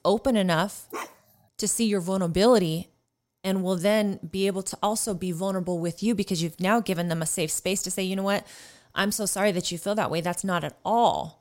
open enough to see your vulnerability and will then be able to also be vulnerable with you because you've now given them a safe space to say, you know what? I'm so sorry that you feel that way. That's not at all